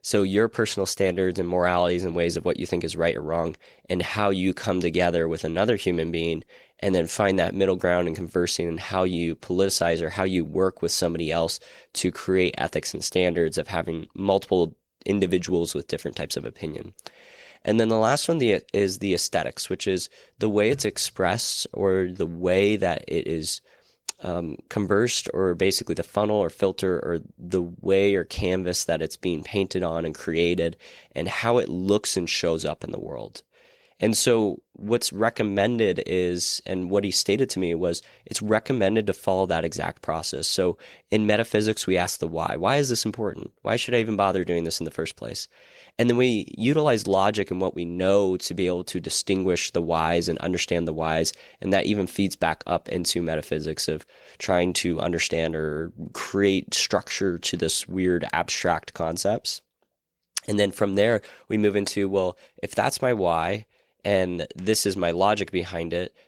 So your personal standards and moralities and ways of what you think is right or wrong, and how you come together with another human being, and then find that middle ground in conversing, and how you politicize or how you work with somebody else to create ethics and standards of having multiple individuals with different types of opinion, and then the last one the, is the aesthetics, which is the way it's expressed or the way that it is. Um, conversed or basically the funnel or filter or the way or canvas that it's being painted on and created and how it looks and shows up in the world. And so what's recommended is, and what he stated to me was, it's recommended to follow that exact process. So in metaphysics, we ask the why. Why is this important? Why should I even bother doing this in the first place? And then we utilize logic and what we know to be able to distinguish the whys and understand the whys. And that even feeds back up into metaphysics of trying to understand or create structure to this weird abstract concepts. And then from there, we move into, well, if that's my why, and this is my logic behind it,